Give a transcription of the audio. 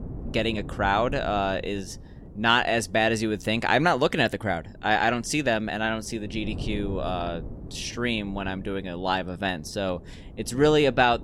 getting a crowd uh, is not as bad as you would think. I'm not looking at the crowd. I, I don't see them, and I don't see the GDQ uh, stream when I'm doing a live event. So it's really about